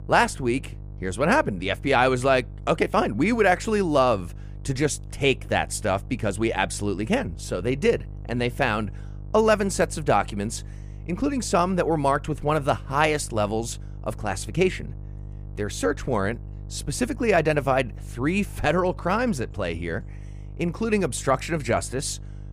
Last week, here's what happened. The FBI was like, okay, fine, we would actually love to just take that stuff because we absolutely can. So they did, and they found 11 sets of documents, including some that were marked with one of the highest levels of classification. Their search warrant specifically identified three federal crimes at play here, including obstruction of justice,